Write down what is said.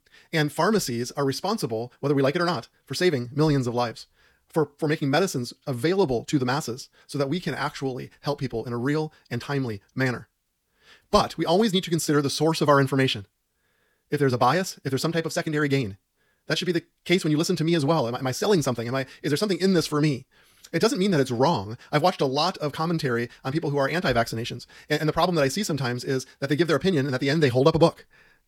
And pharmacies are responsible, whether we like it or not, for saving millions of lives, for, for making medicines available to the masses so that we can actually help people in a real and timely manner but we always need to consider the source of our information if there's a bias if there's some type of secondary gain that should be the case when you listen to me as well am i, am I selling something am i is there something in this for me it doesn't mean that it's wrong i've watched a lot of commentary on people who are anti-vaccinations and, and the problem that i see sometimes is that they give their opinion and at the end they hold up a book